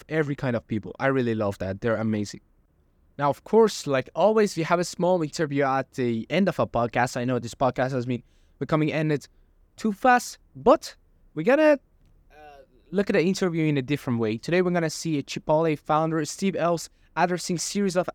every kind of people. I really love that. They're amazing. Now, of course, like always, we have a small interview at the end of a podcast. I know this podcast has been. Becoming ended too fast, but we're gonna uh, look at the interview in a different way today. We're gonna see a Chipotle founder, Steve Else addressing series of